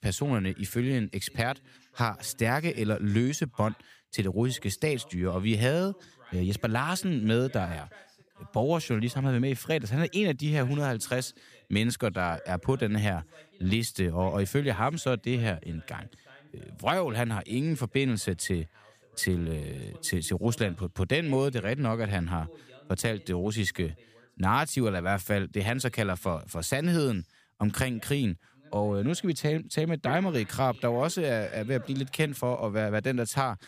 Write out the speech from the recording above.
personerne ifølge en ekspert har stærke eller løse bånd til det russiske statsstyre. Og vi havde Jesper Larsen med, der er Borgersjournalist, han har været med i fredags. Han er en af de her 150 mennesker, der er på den her liste. Og, og ifølge ham, så er det her en gang øh, vrøvl. Han har ingen forbindelse til, til, øh, til, til Rusland på, på den måde. Det er rigtigt nok, at han har fortalt det russiske narrativ, eller i hvert fald det, han så kalder for, for sandheden omkring krigen. Og nu skal vi tale, tale med dig, Marie Krab, der jo også er, er ved at blive lidt kendt for at være den, der tager